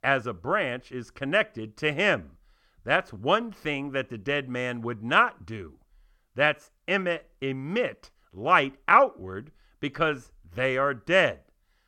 as a branch is connected to him. That's one thing that the dead man would not do. That's emit light outward, because they are dead.